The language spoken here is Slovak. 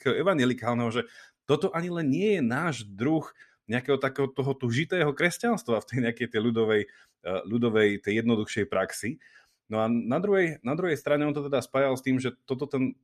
evangelikálneho, že toto ani len nie je náš druh nejakého takého toho tužitého kresťanstva v tej nejakej tej ľudovej, ľudovej tej jednoduchšej praxi. No a na druhej, na druhej strane on to teda spájal s tým, že toto, ten,